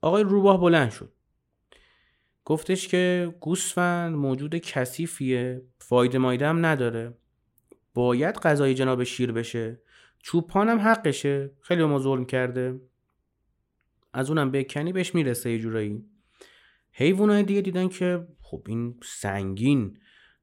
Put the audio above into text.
روباه بلند شد گفتش که گوسفند موجود کثیفیه فایده مایده هم نداره باید غذای جناب شیر بشه چوپانم حقشه خیلی ما ظلم کرده از اونم به کنی بهش میرسه یه جورایی حیوانای دیگه دیدن که خب این سنگین